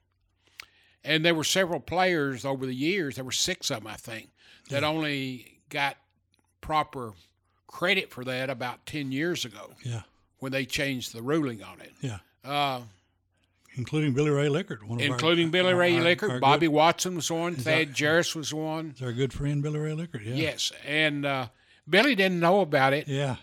And there were several players over the years. There were six of them, I think, that yeah. only got proper credit for that about ten years ago. Yeah, when they changed the ruling on it. Yeah. Uh, Including Billy Ray Lickard. Including of our, Billy Ray Lickard. Bobby good. Watson was one. Is Thad Jarris was one. Our good friend Billy Ray Lickard, yeah. Yes, and uh, Billy didn't know about it yeah.